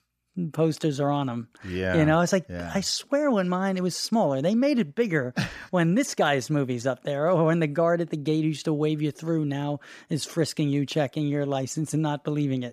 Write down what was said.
posters are on them. Yeah, you know it's like yeah. I swear when mine it was smaller they made it bigger when this guy's movies up there Oh, when the guard at the gate used to wave you through now is frisking you checking your license and not believing